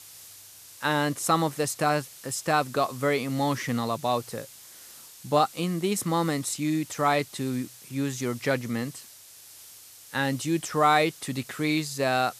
and some of the staff got very emotional about it. But in these moments, you try to use your judgment and you try to decrease uh,